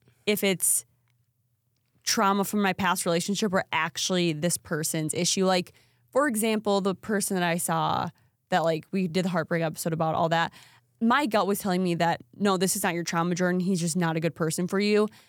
if it's trauma from my past relationship or actually this person's issue. Like, for example, the person that I saw that like we did the heartbreak episode about all that. My gut was telling me that no, this is not your trauma, Jordan. He's just not a good person for you.